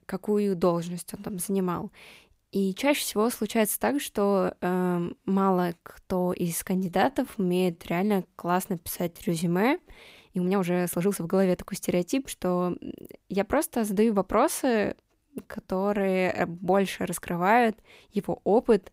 какую должность он там занимал. И чаще всего случается так, что э, мало кто из кандидатов умеет реально классно писать резюме, и у меня уже сложился в голове такой стереотип, что я просто задаю вопросы, которые больше раскрывают его опыт.